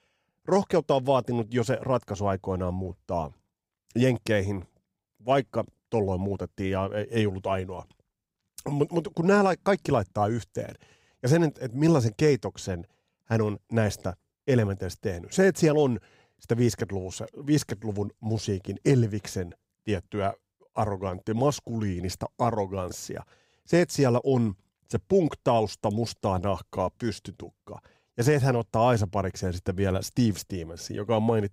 Rohkeutta on vaatinut jo se ratkaisu aikoinaan muuttaa jenkkeihin, vaikka tolloin muutettiin ja ei ollut ainoa. Mutta mut kun nämä kaikki laittaa yhteen, ja sen, että millaisen keitoksen hän on näistä elementeistä tehnyt. Se, että siellä on sitä 50-luvun musiikin elviksen tiettyä arroganttia, maskuliinista arroganssia. Se, että siellä on se punktausta mustaa nahkaa pystytukkaa. Ja se, että hän ottaa Aisaparikseen sitten vielä Steve Stevensin, joka on